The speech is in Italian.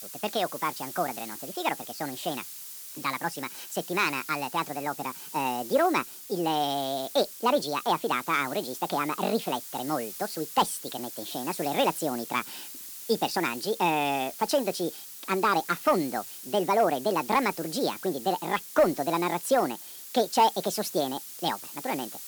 Perché occuparci ancora delle nozze di Figaro? Perché sono in scena dalla prossima settimana al Teatro dell'Opera eh, di Roma Il, eh, e la regia è affidata a un regista che ama riflettere molto sui testi che mette in scena, sulle relazioni tra i personaggi, eh, facendoci andare a fondo del valore della drammaturgia, quindi del racconto, della narrazione che c'è e che sostiene le opere. Naturalmente,